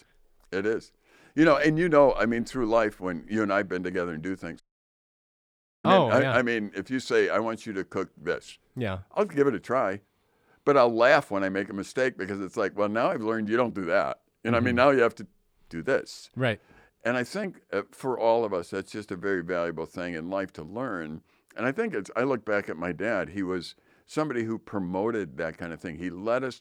It is. You know, and you know, I mean, through life, when you and I have been together and do things, mean, oh, yeah. I, I mean if you say, I want you to cook this, Yeah. I'll give it a try. But I'll laugh when I make a mistake because it's like, well, now I've learned you don't do that. You know, mm-hmm. I mean, now you have to do this. Right. And I think for all of us, that's just a very valuable thing in life to learn. And I think it's, I look back at my dad, he was, Somebody who promoted that kind of thing. He let us